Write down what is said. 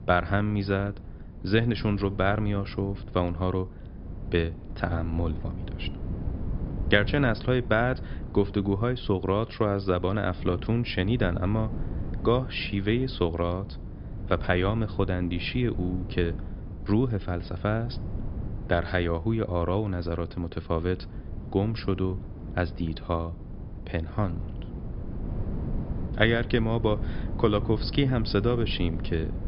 برهم می زد، ذهنشون رو برمی و اونها رو به تعمل وامی داشت. گرچه نسلهای بعد گفتگوهای سغرات رو از زبان افلاطون شنیدن اما گاه شیوه سغرات، و پیام خوداندیشی او که روح فلسفه است در هیاهوی آرا و نظرات متفاوت گم شد و از دیدها پنهان موند. اگر که ما با کلاکوفسکی هم صدا بشیم